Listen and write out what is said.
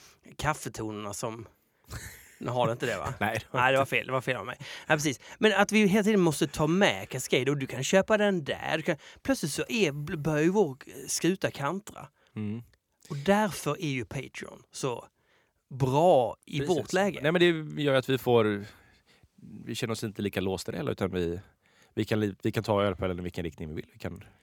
kaffetonerna som... Nu har du inte det va? Nej. Det inte... Nej, det var fel. Det var fel av mig. Nej, precis. Men att vi hela tiden måste ta med Cascade och du kan köpa den där. Kan... Plötsligt så är, börjar ju vår skruta kantra. Mm. Och därför är ju Patreon så bra i precis vårt sätt. läge. Nej, men det gör att vi får... Vi känner oss inte lika låsta i det hela. Utan vi, vi, kan, vi kan ta hjälp i vilken riktning vi vill. Vi kan